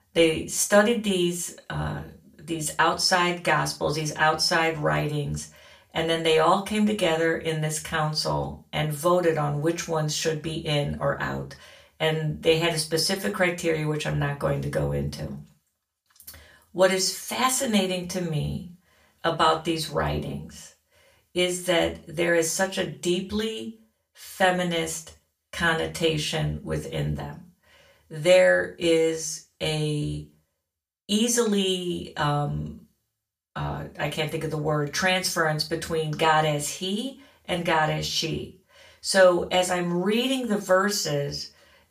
They studied these, uh, these outside gospels, these outside writings, and then they all came together in this council and voted on which ones should be in or out. And they had a specific criteria, which I'm not going to go into what is fascinating to me about these writings is that there is such a deeply feminist connotation within them. there is a easily, um, uh, i can't think of the word, transference between god as he and god as she. so as i'm reading the verses,